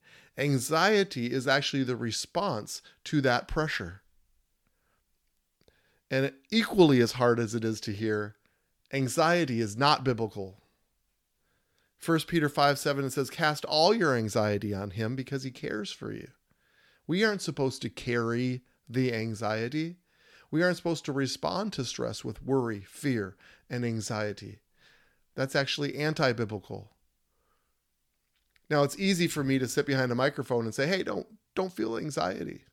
anxiety is actually the response to that pressure. And equally as hard as it is to hear, anxiety is not biblical. 1 peter 5, 7, it says cast all your anxiety on him because he cares for you we aren't supposed to carry the anxiety we aren't supposed to respond to stress with worry fear and anxiety that's actually anti-biblical now it's easy for me to sit behind a microphone and say hey don't don't feel anxiety